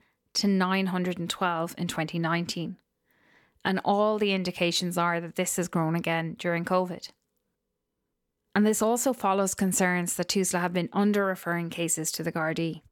to 912 in 2019, and all the indications are that this has grown again during COVID. And this also follows concerns that Tusla have been under-referring cases to the Garda.